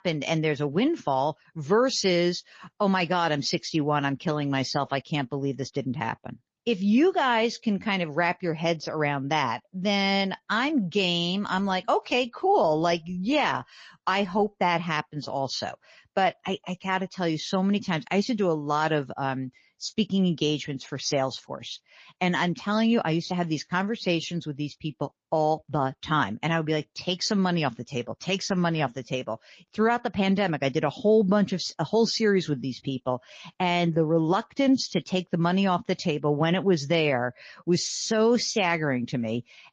and there's a windfall versus, oh my God, I'm 61. I'm killing myself. I can't believe this didn't happen. If you guys can kind of wrap your heads around that, then I'm game. I'm like, okay, cool. Like, yeah, I hope that happens also but I, I gotta tell you so many times i used to do a lot of um, speaking engagements for salesforce and i'm telling you i used to have these conversations with these people all the time and i would be like take some money off the table take some money off the table throughout the pandemic i did a whole bunch of a whole series with these people and the reluctance to take the money off the table when it was there was so staggering to me